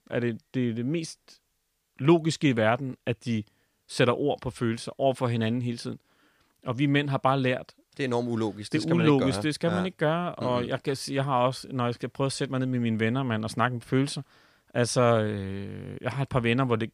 er det, det, er det, mest logiske i verden, at de sætter ord på følelser over for hinanden hele tiden. Og vi mænd har bare lært... Det er enormt ulogisk. Det, er det skal, skal man ikke gøre. Det skal ja. man ikke gøre. Og mm-hmm. jeg, kan, jeg har også... Når jeg skal prøve at sætte mig ned med mine venner, man, og snakke om følelser, Altså, øh, Jeg har et par venner, hvor, det,